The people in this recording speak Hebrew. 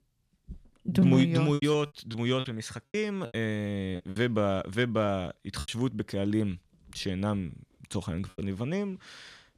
דמויות. דמו, דמויות, דמויות במשחקים, אה, ובה, ובהתחשבות בקהלים שאינם, לצורך העניין כבר נבנים,